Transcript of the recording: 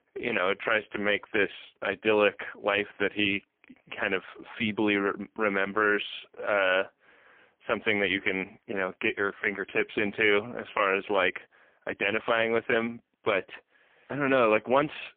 you know, it tries to make this idyllic life that he kind of feebly re- remembers uh, something that you can, you know, get your fingertips into as far as like identifying with him, but I don't know, like once